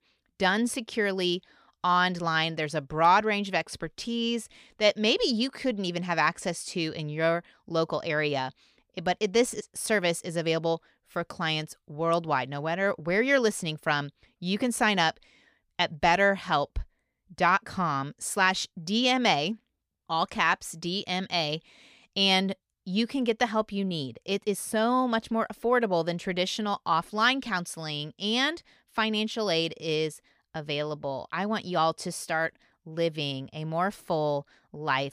done securely online there's a broad range of expertise that maybe you couldn't even have access to in your local area but it, this is, service is available for clients worldwide no matter where you're listening from you can sign up at betterhelp.com slash dma all caps dma and you can get the help you need it is so much more affordable than traditional offline counseling and financial aid is available. I want y'all to start living a more full